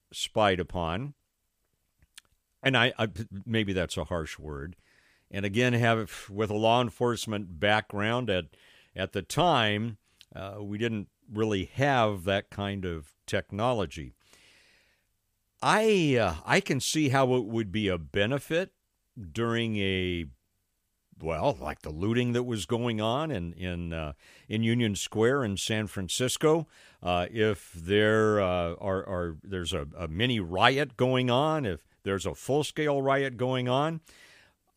spied upon. and I, I, maybe that's a harsh word. and again, have with a law enforcement background, at, at the time, uh, we didn't really have that kind of technology. I, uh, I can see how it would be a benefit during a, well, like the looting that was going on in, in, uh, in Union Square in San Francisco. Uh, if there, uh, are, are, there's a, a mini riot going on, if there's a full scale riot going on,